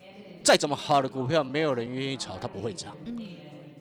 再怎么好的股票，没有人愿意炒，它不会涨。